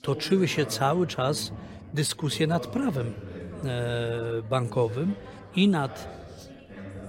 toczyły się cały czas dyskusje nad prawem bankowym i nad